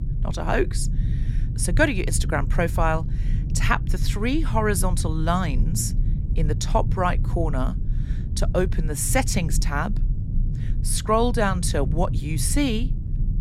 not a hoax. So go to your Instagram profile, tap the three horizontal lines in the top right corner to open the settings tab, scroll down to what you see.